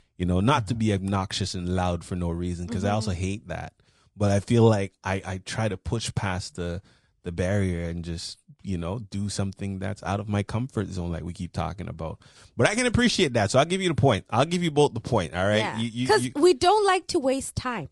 you know, not mm-hmm. to be obnoxious and loud for no reason because mm-hmm. I also hate that. But I feel like I, I try to push past the, the barrier and just, you know, do something that's out of my comfort zone, like we keep talking about. But I can appreciate that. So I'll give you the point. I'll give you both the point. All right. Because yeah. we don't like to waste